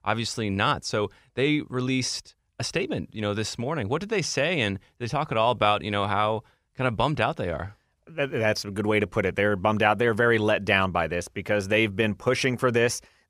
obviously not. So they released a statement, you know, this morning. What did they say? And they talk at all about, you know, how kind of bummed out they are. That's a good way to put it. They're bummed out. They're very let down by this because they've been pushing for this.